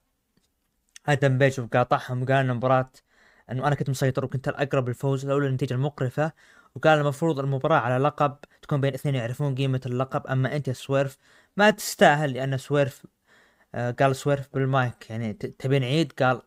ادم بيج قاطعهم وقال ان المباراة انه انا كنت مسيطر وكنت الاقرب للفوز لولا النتيجة المقرفة وقال المفروض المباراة على لقب تكون بين اثنين يعرفون قيمة اللقب اما انت يا سويرف ما تستاهل لان سويرف قال سويرف بالمايك يعني تبين عيد قال